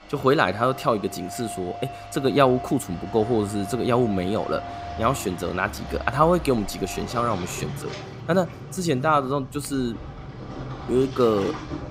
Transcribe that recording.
就回来他又跳一个警示说：“哎，这个药物库存不够，或者是这个药物没有了，你要选择哪几个啊？”他会给我们几个选项让我们选择。那那之前大家知道就是有一个